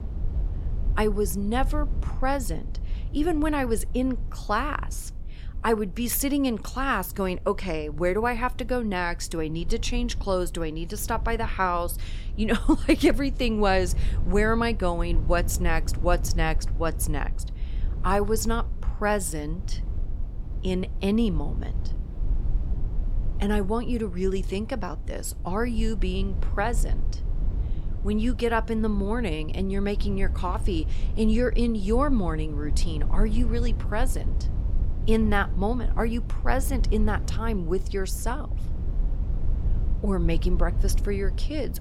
I was never present. Even when I was in class, I would be sitting in class going, okay, where do I have to go next? Do I need to change clothes? Do I need to stop by the house? You know, like everything was, where am I going? What's next? What's next? What's next? I was not present. In any moment. And I want you to really think about this. Are you being present when you get up in the morning and you're making your coffee and you're in your morning routine? Are you really present in that moment? Are you present in that time with yourself or making breakfast for your kids